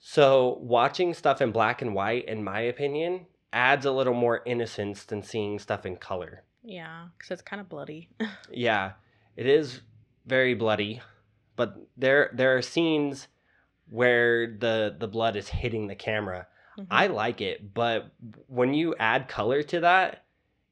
So watching stuff in black and white, in my opinion, adds a little more innocence than seeing stuff in color. Yeah, because it's kind of bloody. yeah, it is very bloody, but there there are scenes where the the blood is hitting the camera. Mm-hmm. I like it, but when you add color to that,